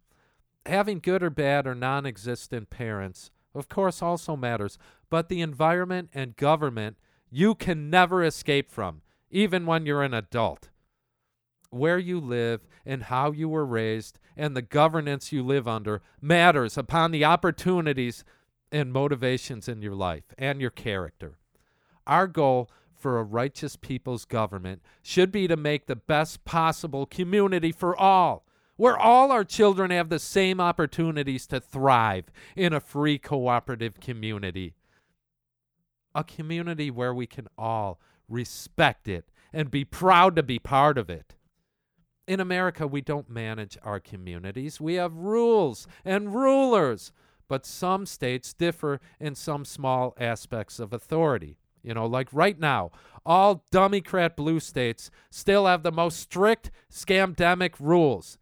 having good or bad or non-existent parents of course also matters but the environment and government you can never escape from even when you're an adult where you live and how you were raised and the governance you live under matters upon the opportunities and motivations in your life and your character. Our goal for a righteous people's government should be to make the best possible community for all, where all our children have the same opportunities to thrive in a free, cooperative community. A community where we can all respect it and be proud to be part of it. In America, we don't manage our communities, we have rules and rulers but some states differ in some small aspects of authority you know like right now all democrat blue states still have the most strict scamdemic rules